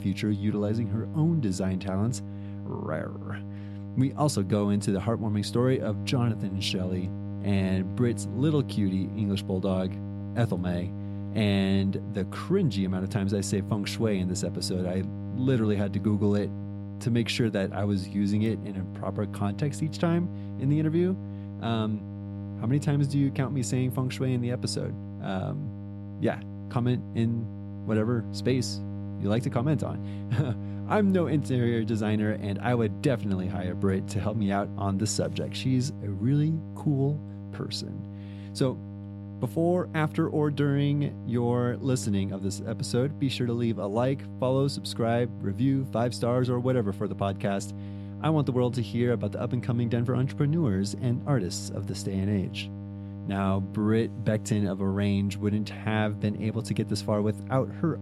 utilizing her own design talents Rawr. we also go into the heartwarming story of Jonathan Shelley and brit's little cutie english bulldog ethel may and the cringy amount of times i say feng shui in this episode i literally had to google it to make sure that i was using it in a proper context each time in the interview um, how many times do you count me saying feng shui in the episode um, yeah comment in whatever space you like to comment on. I'm no interior designer and I would definitely hire Brit to help me out on the subject. She's a really cool person. So before, after or during your listening of this episode, be sure to leave a like, follow, subscribe, review, five stars or whatever for the podcast. I want the world to hear about the up and coming Denver entrepreneurs and artists of this day and age. Now Britt Becton of Arrange wouldn't have been able to get this far without her